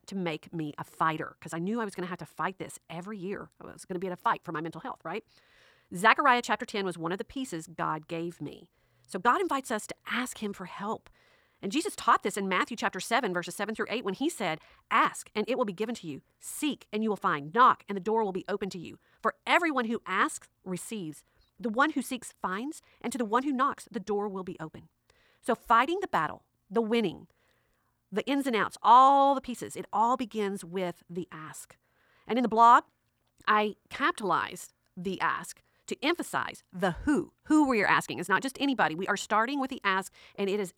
to make me a fighter because i knew i was going to have to fight this every year i was going to be in a fight for my mental health right zechariah chapter 10 was one of the pieces god gave me so god invites us to ask him for help and jesus taught this in matthew chapter 7 verses 7 through 8 when he said ask and it will be given to you seek and you will find knock and the door will be open to you for everyone who asks receives the one who seeks finds and to the one who knocks the door will be open. so fighting the battle the winning. The ins and outs, all the pieces. It all begins with the ask, and in the blog, I capitalize the ask to emphasize the who. Who we are asking is not just anybody. We are starting with the ask, and it is